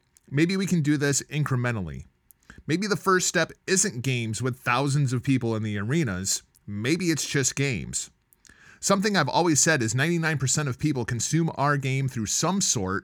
maybe we can do this incrementally. Maybe the first step isn't games with thousands of people in the arenas, maybe it's just games. Something I've always said is 99% of people consume our game through some sort